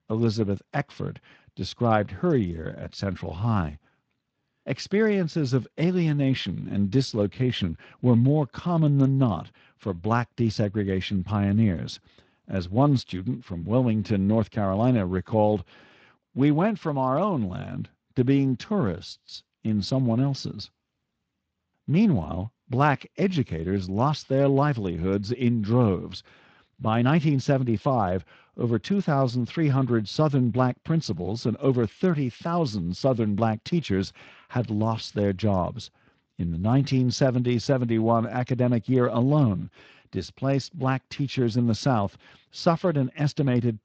Elizabeth Eckford described her year at Central High. Experiences of alienation and dislocation were more common than not for black desegregation pioneers. As one student from Wilmington, North Carolina recalled, We went from our own land to being tourists in someone else's. Meanwhile, black educators lost their livelihoods in droves. By 1975, over 2,300 Southern black principals and over 30,000 Southern black teachers had lost their jobs. In the 1970 71 academic year alone, displaced black teachers in the South suffered an estimated